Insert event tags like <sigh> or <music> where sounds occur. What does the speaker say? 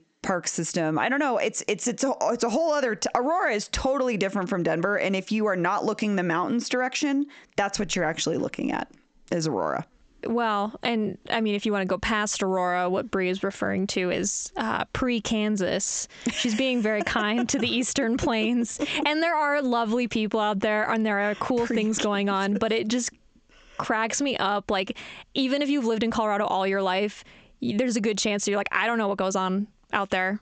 park system i don't know it's it's it's a, it's a whole other t- aurora is totally different from denver and if you are not looking the mountains direction that's what you're actually looking at is aurora well, and I mean, if you want to go past Aurora, what Brie is referring to is uh, pre-Kansas. She's being very kind <laughs> to the Eastern Plains. And there are lovely people out there and there are cool Pre-Kansas. things going on. But it just cracks me up. Like, even if you've lived in Colorado all your life, there's a good chance that you're like, I don't know what goes on out there.